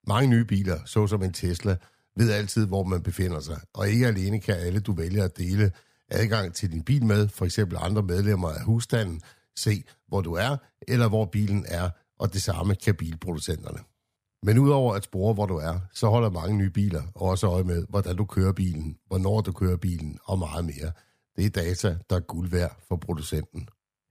Mange nye biler, såsom en Tesla, ved altid, hvor man befinder sig. Og ikke alene kan alle, du vælger at dele Adgang til din bil med, for eksempel andre medlemmer af husstanden, se hvor du er eller hvor bilen er, og det samme kan bilproducenterne. Men udover at spore, hvor du er, så holder mange nye biler også øje med, hvordan du kører bilen, hvornår du kører bilen og meget mere. Det er data, der er guld værd for producenten.